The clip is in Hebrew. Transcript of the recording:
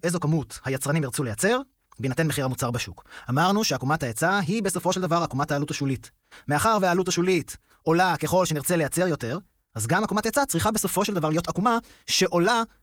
איזו כמות היצרנים ירצו לייצר. בהינתן מחיר המוצר בשוק. אמרנו שעקומת ההיצע היא בסופו של דבר עקומת העלות השולית. מאחר והעלות השולית עולה ככל שנרצה לייצר יותר, אז גם עקומת ההיצע צריכה בסופו של דבר להיות עקומה שעולה